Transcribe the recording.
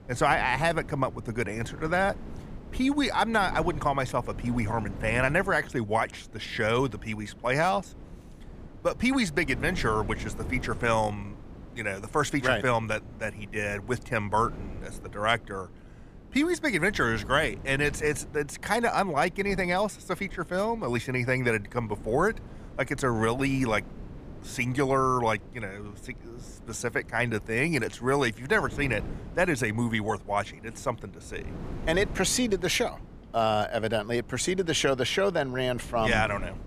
and so i, I haven't come up with a good answer to that pee-wee i'm not i wouldn't call myself a pee-wee herman fan i never actually watched the show the pee-wees playhouse but Pee-wee's Big Adventure, which is the feature film, you know, the first feature right. film that, that he did with Tim Burton as the director, Pee-wee's Big Adventure is great, and it's it's it's kind of unlike anything else. It's a feature film, at least anything that had come before it. Like it's a really like singular, like you know, specific kind of thing. And it's really, if you've never seen it, that is a movie worth watching. It's something to see, and it preceded the show. Uh, evidently, it preceded the show. The show then ran from yeah, eighty six to